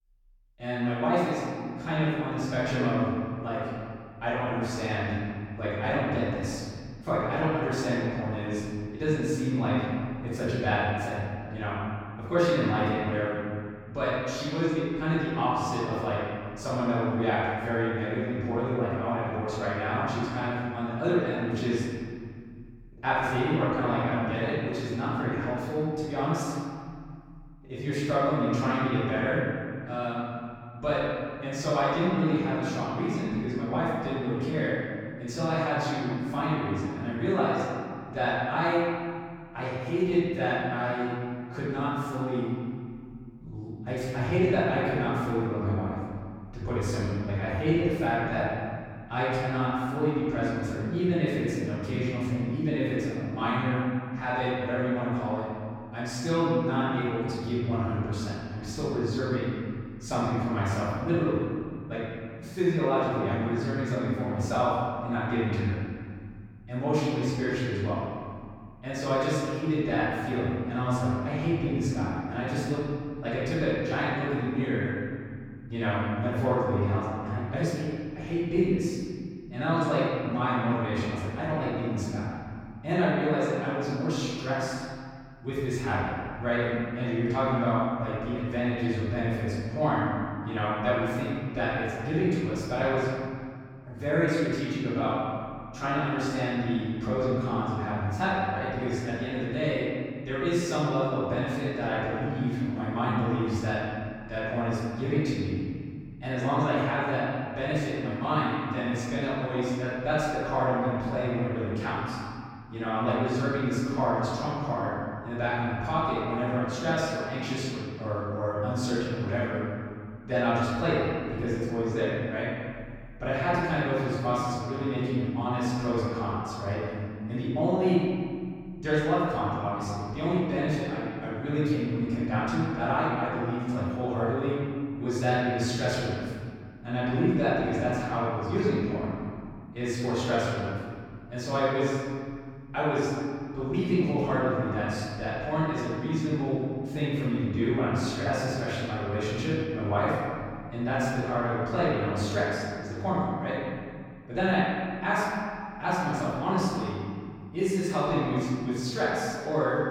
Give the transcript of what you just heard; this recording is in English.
and my wife is kind of on the spectrum of like, I don't understand, like I don't get this, like I don't understand what porn is. It doesn't seem like it's such a bad thing, you know. Of course, she didn't like it, whatever. But she was the kind of the opposite of like someone that would react very negatively and poorly. Like I want a divorce right now. She was kind of on the other end, which is apathy or kind of like I don't get it, which is not very helpful to be honest. If you're struggling and trying to get better. Um, but and so I didn't really have a strong reason because my wife didn't really care until I had to find a reason and I realized that I I hated that I could not fully I I hated that I could not fully love my wife to put it simply like I hated the fact that I cannot fully be present with her even if it's an occasional thing even if it's a minor habit whatever you want to call it I'm still not able to give 100%. I'm still reserving something for myself literally like physiologically i'm reserving something for myself and not giving to her emotionally spiritually as well and so i just hated that feeling and i was like i hate being this guy and i just looked like i took a giant look in the mirror you know metaphorically and i was like and i, I just hate i hate being this and that was like my motivation i was like i don't like being this guy and i realized that i was more stressed with this habit right and Andrew you're talking about like the advantages or benefits of porn you know that we think that it's giving to us but i was very strategic about trying to understand the pros and cons of having this habit right because at the end of the day there is some level of benefit that i believe or my mind believes that that porn is giving to me and as long as i have that benefit in my mind then it's going to always that that's the card i'm going to play when it really counts you know i'm like reserving this card this trump card in the back of my pocket, whenever I'm stressed or anxious or, or or uncertain or whatever, then I'll just play that because it's always there. Right. But I had to kind of go through this process of really making an honest pros and cons. Right. And and the only there's a lot of cons, obviously, but the only benefit I I really came when it came down to that I I believed like wholeheartedly was that it was stress relief. And I believed that because that's how I was using porn is for stress relief. And so I was, I was believing wholeheartedly that, that porn is a reasonable thing for me to do when i'm stressed especially my relationship with my wife and that's the card i would play when i was stressed is the porn card right but then i ask, ask myself honestly is this helping me with, with stress or